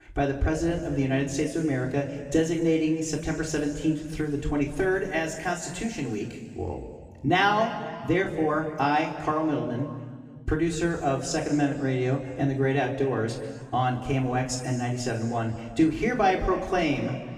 by the President of the United States of America designating September 17th through the 23rd as Constitution Week. Whoa. Now, therefore, I, Carl Middleman, producer of Second Amendment Radio and The Great Outdoors on KMOX and 97.1, do hereby proclaim